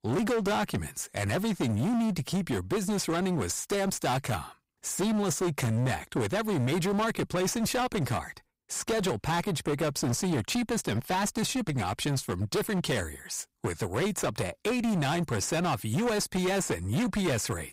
legal documents, and everything you need to keep your business running with Stamps.com. Seamlessly connect with every major marketplace and shopping cart. Schedule package pickups and see your cheapest and fastest shipping options from different carriers. With rates up to 89% off USPS and UPS